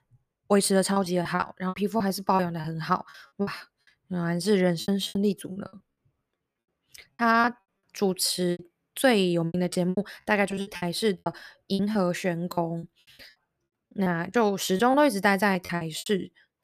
维持的超级的好，然后皮肤还是保养的很好，哇，还是人生胜利组呢。他主持最有名的节目大概就是台式的《银河玄宫》，那就始终都一直待在台式